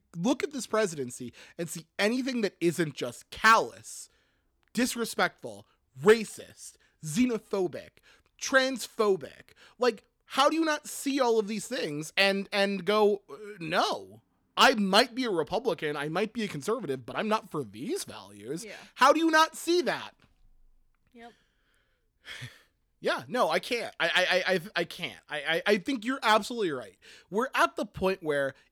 look at this presidency and see anything that isn't just callous, disrespectful, racist, xenophobic, transphobic. Like how do you not see all of these things and and go, no, I might be a Republican, I might be a conservative, but I'm not for these values. Yeah. How do you not see that? Yep. yeah, no, I can't. I, I, I, I can't. I, I, I think you're absolutely right. We're at the point where